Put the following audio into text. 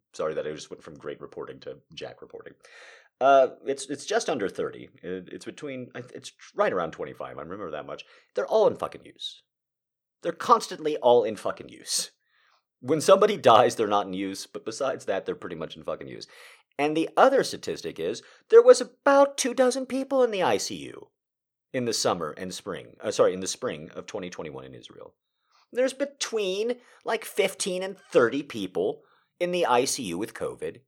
Sorry that I just went from great reporting to Jack reporting. Uh, it's it's just under thirty. It's between. It's right around twenty-five. I remember that much. They're all in fucking use. They're constantly all in fucking use. When somebody dies, they're not in use. But besides that, they're pretty much in fucking use and the other statistic is there was about two dozen people in the icu in the summer and spring, uh, sorry, in the spring of 2021 in israel. there's between like 15 and 30 people in the icu with covid